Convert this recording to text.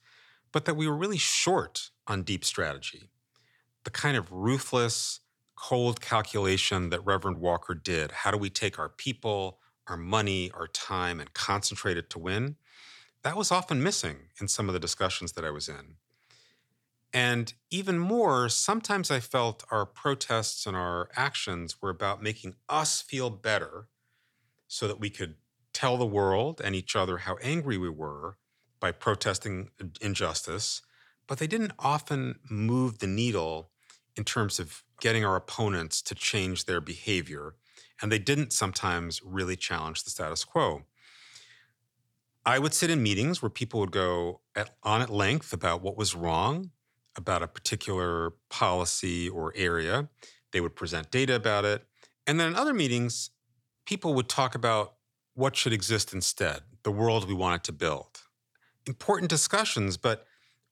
but that we were really short on deep strategy. The kind of ruthless, cold calculation that Reverend Walker did how do we take our people, our money, our time, and concentrate it to win? That was often missing in some of the discussions that I was in. And even more, sometimes I felt our protests and our actions were about making us feel better so that we could tell the world and each other how angry we were by protesting injustice. But they didn't often move the needle in terms of getting our opponents to change their behavior. And they didn't sometimes really challenge the status quo. I would sit in meetings where people would go at, on at length about what was wrong. About a particular policy or area. They would present data about it. And then in other meetings, people would talk about what should exist instead the world we wanted to build. Important discussions, but